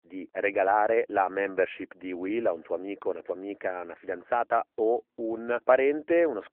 di regalare la membership di Will a un tuo amico, una tua amica, una fidanzata o un parente. Uno